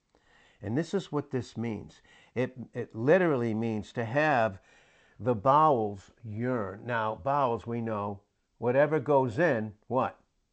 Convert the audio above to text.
and this is what this means it it literally means to have the bowels yearn now bowels we know whatever goes in what